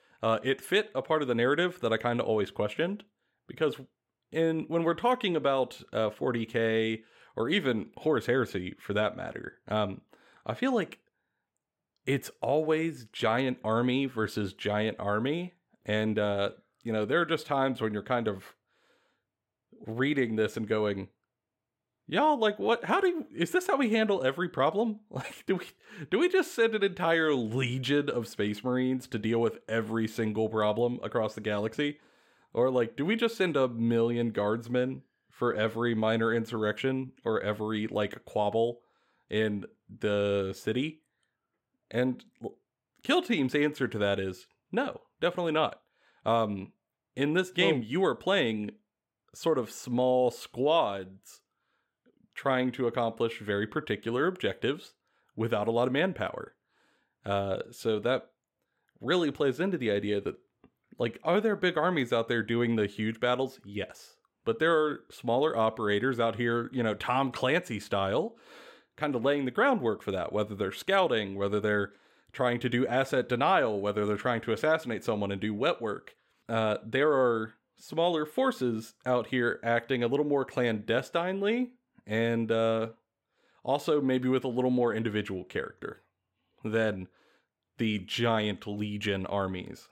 uh it fit a part of the narrative that i kind of always questioned because in when we're talking about uh 40k or even horus heresy for that matter um i feel like it's always giant army versus giant army, and uh, you know there are just times when you're kind of reading this and going, "Y'all, like, what? How do? You, is this how we handle every problem? Like, do we do we just send an entire legion of space marines to deal with every single problem across the galaxy, or like, do we just send a million guardsmen for every minor insurrection or every like quabble in the city?" And Kill Team's answer to that is no, definitely not. Um, in this game, well, you are playing sort of small squads trying to accomplish very particular objectives without a lot of manpower. Uh, so that really plays into the idea that, like, are there big armies out there doing the huge battles? Yes. But there are smaller operators out here, you know, Tom Clancy style. Kind of laying the groundwork for that, whether they're scouting, whether they're trying to do asset denial, whether they're trying to assassinate someone and do wet work. Uh, there are smaller forces out here acting a little more clandestinely and uh, also maybe with a little more individual character than the giant legion armies